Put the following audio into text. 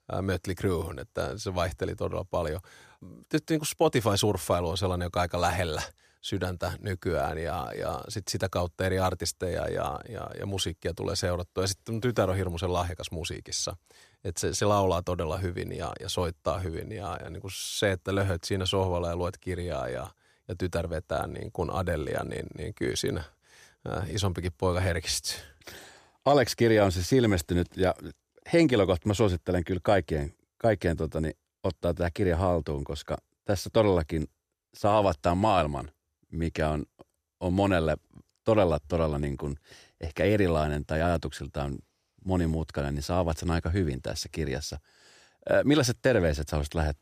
Mötli Gruhun, että se vaihteli todella paljon. Tyt, niin kuin Spotify-surffailu on sellainen, joka on aika lähellä sydäntä nykyään ja, ja sit sitä kautta eri artisteja ja, ja, ja musiikkia tulee seurattua. Ja sitten tytär on hirmuisen lahjakas musiikissa. Et se, se, laulaa todella hyvin ja, ja soittaa hyvin ja, ja niin kuin se, että löhöt siinä sohvalla ja luet kirjaa ja, ja tytär vetää niin kuin Adelia, niin, niin kyllä siinä ä, isompikin poika herkistyy. Alex-kirja on se silmestynyt ja henkilökohtaisesti suosittelen kyllä kaikkien, kaikkien tota, niin, ottaa tämä kirja haltuun, koska tässä todellakin saa avata maailman, mikä on, on, monelle todella, todella niin kuin, ehkä erilainen tai ajatuksiltaan monimutkainen, niin saa sen aika hyvin tässä kirjassa. Ää, millaiset terveiset sä haluaisit